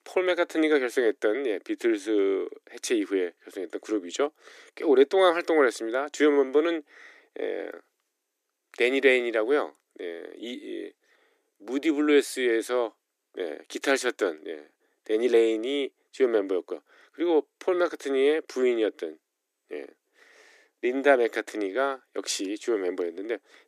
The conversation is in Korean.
폴메카트니가 결성했던 예, 비틀스 해체 이후에 결성했던 그룹이죠 꽤 오랫동안 활동을 했습니다 주요 멤버는 예, 데니 레인이라고요. 네. 예, 이, 이 무디 블루스에서 예, 기타 를쳤던 예. 데니 레인이 주요 멤버였고 그리고 폴 맥카트니의 부인이었던 예. 린다 맥카트니가 역시 주요 멤버였는데